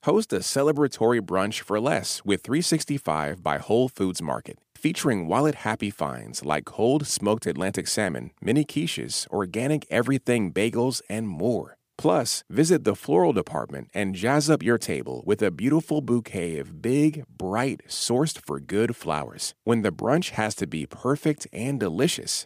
Host a celebratory brunch for less with 365 by Whole Foods Market. Featuring wallet happy finds like cold smoked Atlantic salmon, mini quiches, organic everything bagels, and more. Plus, visit the floral department and jazz up your table with a beautiful bouquet of big, bright, sourced for good flowers. When the brunch has to be perfect and delicious,